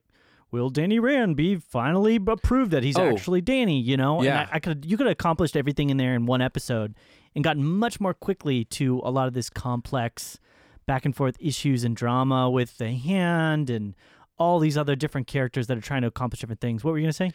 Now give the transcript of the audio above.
Will Danny Rand be finally approved that he's oh. actually Danny, you know? Yeah. And I, I could, you could have accomplished everything in there in one episode and gotten much more quickly to a lot of this complex back and forth issues and drama with the hand and all these other different characters that are trying to accomplish different things. What were you going to say? I